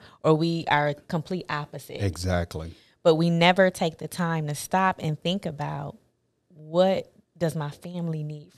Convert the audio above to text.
or we are complete opposite. Exactly. But we never take the time to stop and think about what does my family need